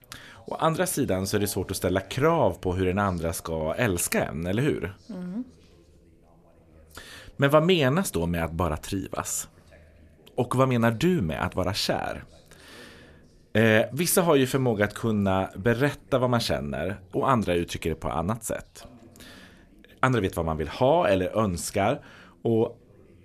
Å andra sidan så är det svårt att ställa krav på hur den andra ska älska en, eller hur? Mm. Men vad menas då med att bara trivas? Och vad menar du med att vara kär? Eh, vissa har ju förmåga att kunna berätta vad man känner och andra uttrycker det på annat sätt. Andra vet vad man vill ha eller önskar och